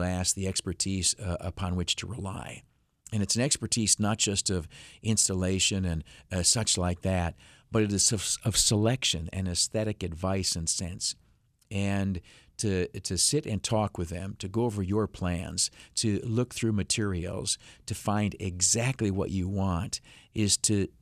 ask, the expertise uh, upon which to rely. and it's an expertise not just of installation and uh, such like that, but it is of selection and aesthetic advice and sense. And to, to sit and talk with them, to go over your plans, to look through materials, to find exactly what you want, is to,